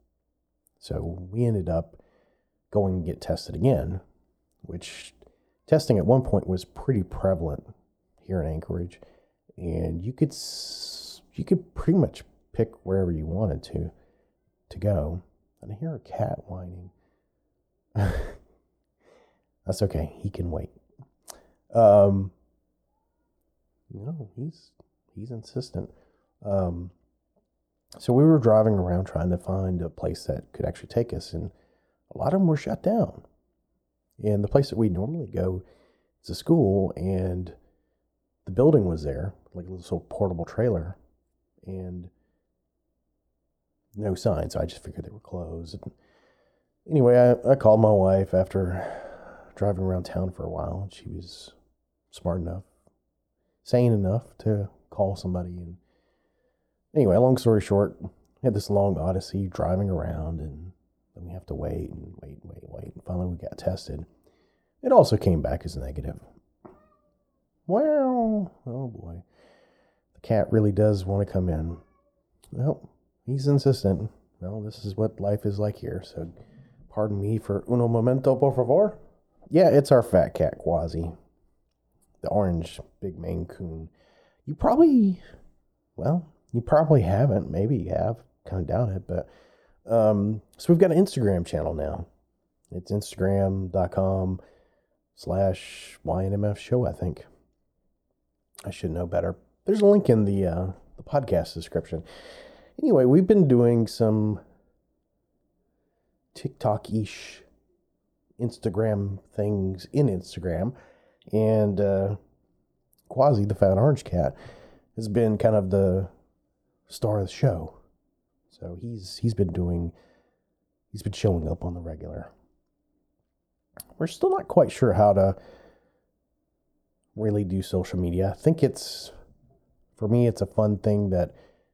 so we ended up going and get tested again which testing at one point was pretty prevalent here in anchorage and you could you could pretty much pick wherever you wanted to to go and i hear a cat whining that's okay he can wait um no he's he's insistent um so we were driving around trying to find a place that could actually take us, and a lot of them were shut down. And the place that we normally go—it's a school—and the building was there, like a little portable trailer, and no signs. So I just figured they were closed. Anyway, I, I called my wife after driving around town for a while, and she was smart enough, sane enough, to call somebody and. Anyway, long story short, we had this long odyssey, driving around, and then we have to wait, and wait, wait, wait, and finally we got tested. It also came back as negative. Well, oh boy. The cat really does want to come in. Well, he's insistent. Well, this is what life is like here, so pardon me for uno momento, por favor. Yeah, it's our fat cat, Quasi. The orange, big man coon. You probably... well... You probably haven't, maybe you have, kind of doubt it, but, um, so we've got an Instagram channel now, it's instagram.com slash YNMF show, I think, I should know better, there's a link in the, uh, the podcast description, anyway, we've been doing some TikTok-ish Instagram things in Instagram, and, uh, Quasi, the fat orange cat, has been kind of the star of the show. So he's he's been doing he's been showing up on the regular. We're still not quite sure how to really do social media. I think it's for me it's a fun thing that